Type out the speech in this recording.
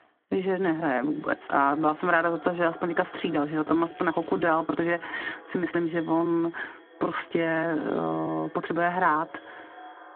že nehraje vůbec. A byla jsem ráda za to, že aspoň teďka střídal, že ho tam aspoň na chvilku dal, protože si myslím, že on prostě potřebuje hrát